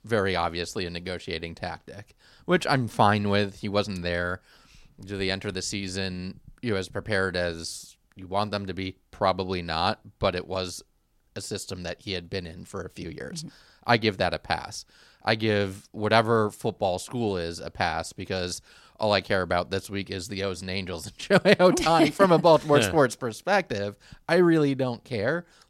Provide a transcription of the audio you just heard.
very obviously a negotiating tactic which I'm fine with. He wasn't there. Do they enter the season? You know, as prepared as you want them to be? Probably not, but it was a system that he had been in for a few years. Mm-hmm. I give that a pass. I give whatever football school is a pass because all I care about this week is the O's and Angels and Joey Otani from a Baltimore yeah. sports perspective. I really don't care.